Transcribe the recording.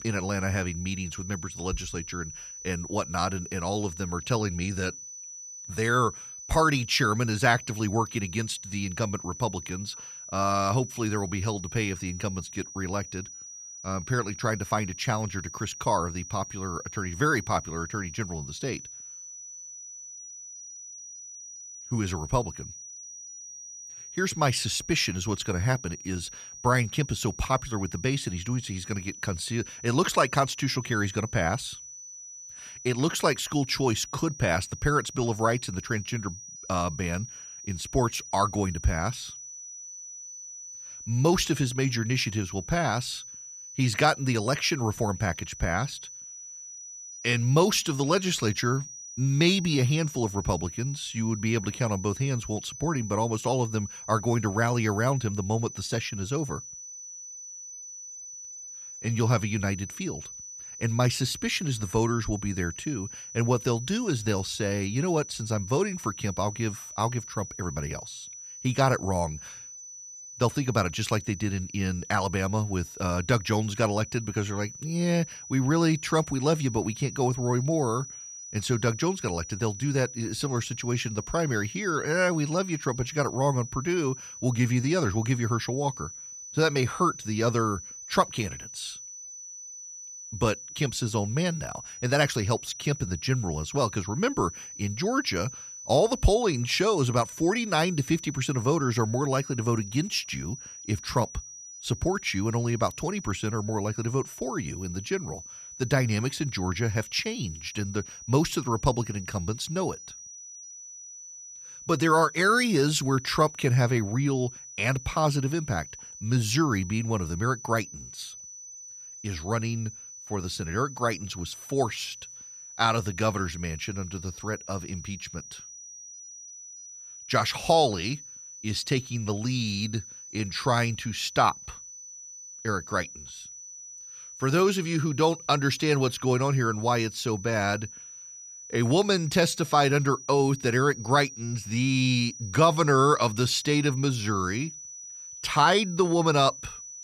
in Atlanta having meetings with members of the legislature and and whatnot, and, and all of them are telling me that. Their party chairman is actively working against the incumbent Republicans. Uh, hopefully there will be held to pay if the incumbents get reelected. Uh, apparently trying to find a challenger to Chris Carr, the popular attorney, very popular attorney general of the state. Who is a Republican. Here's my suspicion is what's going to happen is Brian Kemp is so popular with the base that he's doing so he's going to get concealed. It looks like constitutional carry is going to pass. It looks like school choice could pass. The Parents' Bill of Rights and the Transgender uh, Ban in Sports are going to pass. Most of his major initiatives will pass. He's gotten the election reform package passed. And most of the legislature, maybe a handful of Republicans, you would be able to count on both hands, won't support him, but almost all of them are going to rally around him the moment the session is over. And you'll have a united field. And my suspicion is the voters will be there too. And what they'll do is they'll say, you know what since I'm voting for Kemp I'll give I'll give Trump everybody else. He got it wrong. They'll think about it just like they did in, in Alabama with uh, Doug Jones got elected because they're like, yeah, we really Trump we love you, but we can't go with Roy Moore. And so Doug Jones got elected. They'll do that a similar situation in the primary here. Eh, we love you Trump, but you got it wrong on Purdue. We'll give you the others. We'll give you Herschel Walker. So that may hurt the other Trump candidates. But Kemp's his own man now, and that actually helps Kemp in the general as well. Because remember, in Georgia, all the polling shows about forty-nine to fifty percent of voters are more likely to vote against you if Trump supports you, and only about twenty percent are more likely to vote for you in the general. The dynamics in Georgia have changed, and the most of the Republican incumbents know it. But there are areas where Trump can have a real and positive impact. Missouri being one of the Eric Greitens is running. For the Senate. Eric Greitens was forced out of the governor's mansion under the threat of impeachment. Josh Hawley is taking the lead in trying to stop Eric Greitens. For those of you who don't understand what's going on here and why it's so bad, a woman testified under oath that Eric Greitens, the governor of the state of Missouri, tied the woman up